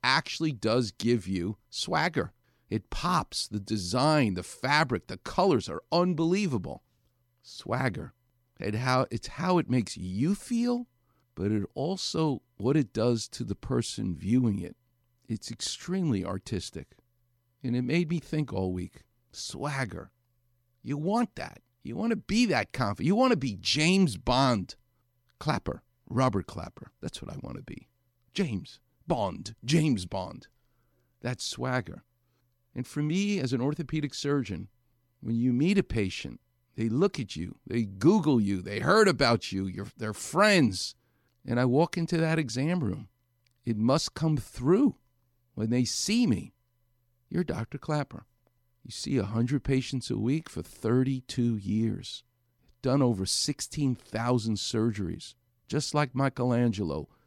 actually does give you swagger. It pops, the design, the fabric, the colors are unbelievable. Swagger. And how, it's how it makes you feel, but it also what it does to the person viewing it. It's extremely artistic. And it made me think all week: swagger. You want that. You want to be that confident. You want to be James Bond. Clapper, Robert Clapper. That's what I want to be. James Bond, James Bond. That swagger. And for me as an orthopedic surgeon, when you meet a patient, they look at you, they Google you, they heard about you, you're, they're friends, and I walk into that exam room. It must come through when they see me, you're Dr. Clapper. You see 100 patients a week for 32 years. Done over 16,000 surgeries. Just like Michelangelo,